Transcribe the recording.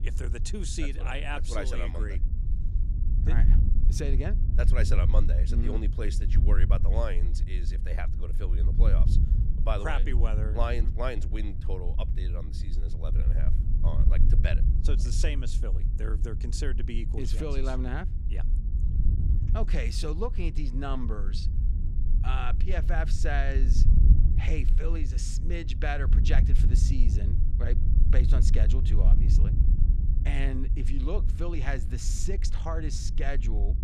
If they're the two seed, I, I absolutely I agree. Did, All right. Say it again. That's what I said on Monday. I said mm-hmm. the only place that you worry about the Lions is if they have to go to Philly in the playoffs. By the Prappy way, crappy weather. Lions. Mm-hmm. Lions win total updated on the season is eleven and a half. On, like to bet it. So it's the same as Philly. They're they're considered to be equal. Is chances, Philly eleven and, so, and a half? Yeah. Okay. So looking at these numbers, uh, PFF says. Hey, Philly's a smidge better projected for the season, right? Based on schedule two, obviously. And if you look, Philly has the sixth hardest schedule